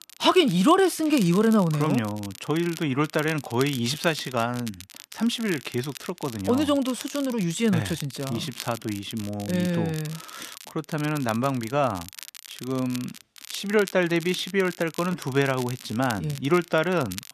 하긴 1월에 쓴게 2월에 나오네요. 그럼요. 저희도 들 1월달에는 거의 24시간 30일 계속 틀었거든요. 어느 정도 수준으로 유지해놓죠 네. 진짜. 24도, 25도. 그렇다면 난방비가 지금 11월 달 대비 1 2월달 거는 두 배라고 했지만 예. 1월 달은